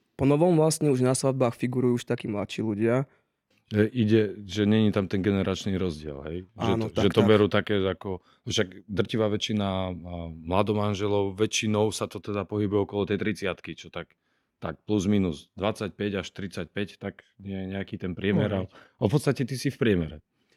Po novom vlastne už na svadbách figurujú už takí mladší ľudia. Ide, že není tam ten generačný rozdiel, hej? Áno, že to, tak, že to tak. berú také ako... Však drtivá väčšina mladom anželov, väčšinou sa to teda pohybuje okolo tej triciatky, čo tak tak plus minus 25 až 35, tak nie je nejaký ten priemer. v podstate ty si v priemere.